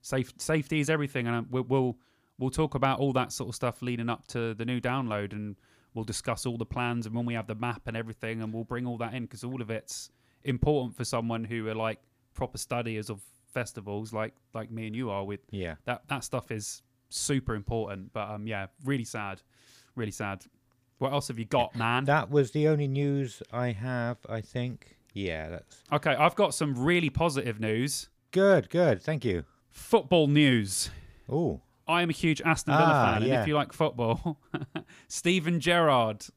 safe safety is everything and we we'll, we'll we'll talk about all that sort of stuff leading up to the new download and We'll discuss all the plans and when we have the map and everything, and we'll bring all that in because all of it's important for someone who are like proper studiers of festivals, like like me and you are. With yeah, that that stuff is super important. But um, yeah, really sad, really sad. What else have you got, man? That was the only news I have. I think yeah, that's okay. I've got some really positive news. Good, good. Thank you. Football news. Oh. I am a huge Aston Villa ah, fan and yeah. if you like football Steven Gerrard